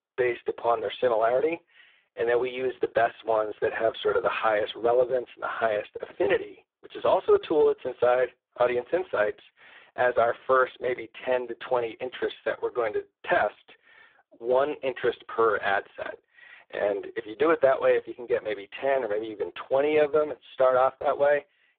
based upon their similarity and then we use the best ones that have sort of the highest relevance and the highest affinity which is also a tool that's inside Audience Insights, as our first maybe ten to twenty interests that we're going to test, one interest per ad set. And if you do it that way, if you can get maybe ten or maybe even twenty of them and start off that way,